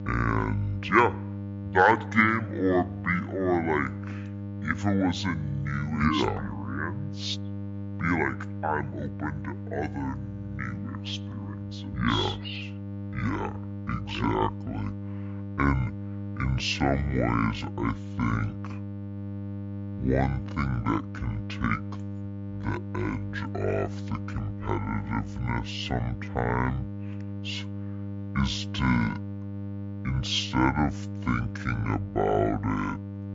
And yeah. That game or be or like if it was a new experience, yeah. be like, I'm open to other new experiences. Yes. Yeah, exactly. Yeah. And in some ways, I think one thing that can take the edge off the competitiveness sometimes is to instead of thinking about it